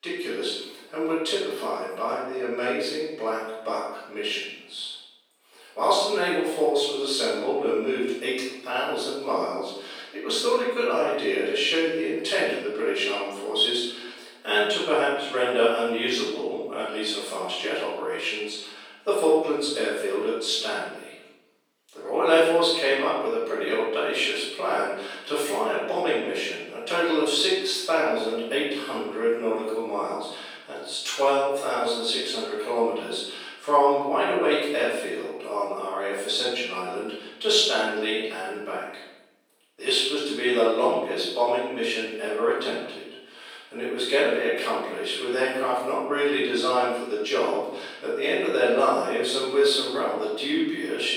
and were typified by the amazing Black Buck missions. Whilst a naval force was assembled and moved eight thousand miles, it was thought a good idea to show the intent of the British armed forces, and to perhaps render unusable, at least for fast jet operations, the Falklands airfield at Stanley. The Royal Air Force came up with a pretty audacious plan to fly a bombing mission a total of 6800 nautical miles that's 12600 kilometers from Wideawake Airfield on RAF Ascension Island to Stanley and back. This was to be the longest bombing mission ever attempted, and it was going to be accomplished with aircraft not really designed for the job at the end of their lives and with some rather dubious,